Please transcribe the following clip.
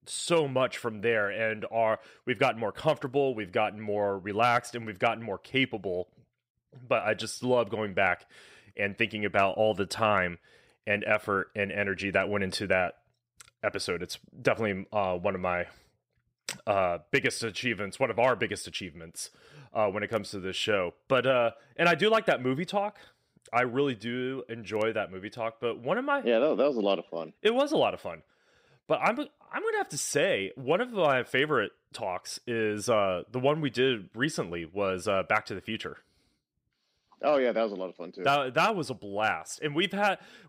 So much from there, and are we've gotten more comfortable, we've gotten more relaxed, and we've gotten more capable. But I just love going back and thinking about all the time, and effort, and energy that went into that episode. It's definitely uh, one of my uh, biggest achievements, one of our biggest achievements uh, when it comes to this show. But uh, and I do like that movie talk. I really do enjoy that movie talk. But one of my yeah, that was a lot of fun. It was a lot of fun. But I'm I'm gonna to have to say one of my favorite talks is uh, the one we did recently was uh, Back to the Future. Oh yeah, that was a lot of fun too. That, that was a blast, and we've had